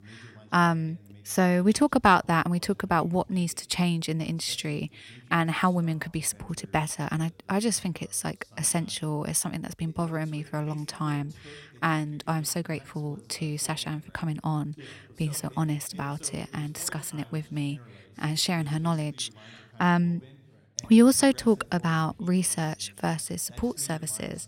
Um, so, we talk about that and we talk about what needs to change in the industry and how women could be supported better. And I, I just think it's like essential. It's something that's been bothering me for a long time. And I'm so grateful to Sasha for coming on, being so honest about it and discussing it with me and sharing her knowledge. Um, we also talk about research versus support services,